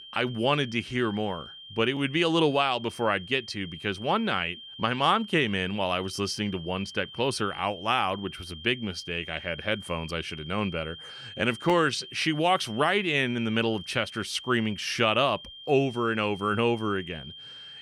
i wanted to hear more but it would be a little while before I'd get to because one night my mom came in while I was listening to One Step Closer out loud, which was a big mistake. I had headphones, I should have known better. And of course, she walks right in in the middle of Chester screaming, Shut up, over and over and over again.